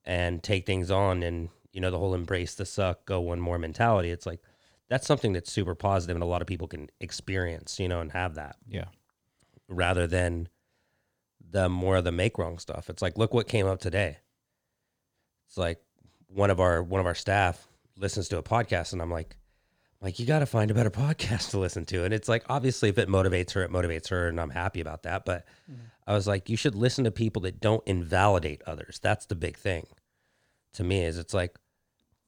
and take things on and, you know, the whole embrace the suck, go one more mentality, it's like, that's something that's super positive and a lot of people can experience, you know, and have that. Yeah. Rather than the more of the make wrong stuff. It's like, look what came up today. It's like one of our one of our staff listens to a podcast and I'm like, I'm like, you gotta find a better podcast to listen to. And it's like obviously if it motivates her, it motivates her. And I'm happy about that. But mm. I was like, you should listen to people that don't invalidate others. That's the big thing to me is it's like